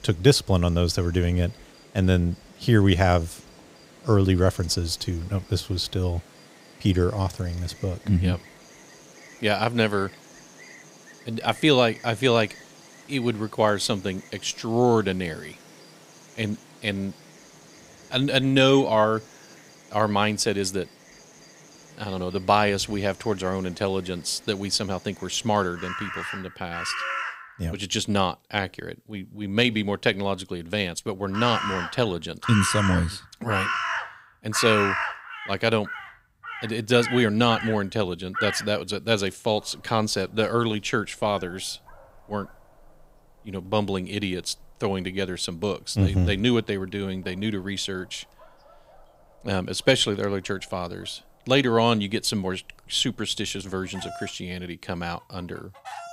took discipline on those that were doing it. And then here we have early references to no this was still Peter authoring this book. Mm-hmm. Yep. Yeah, I've never and I feel like I feel like it would require something extraordinary, and and I know our our mindset is that I don't know the bias we have towards our own intelligence that we somehow think we're smarter than people from the past, yeah. which is just not accurate. We we may be more technologically advanced, but we're not more intelligent in some ways. Right, and so like I don't. It does. We are not more intelligent. That's that was that's a false concept. The early church fathers weren't, you know, bumbling idiots throwing together some books. Mm-hmm. They, they knew what they were doing. They knew to research, um, especially the early church fathers. Later on, you get some more superstitious versions of Christianity come out under